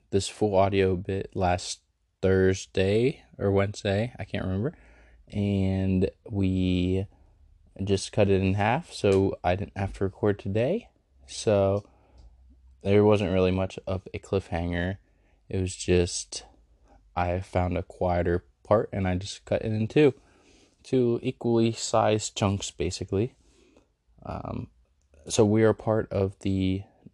this full audio bit last thursday or wednesday i can't remember and we just cut it in half so i didn't have to record today so there wasn't really much of a cliffhanger it was just i found a quieter Part and I just cut it in two, two equally sized chunks, basically. Um, so we are part of the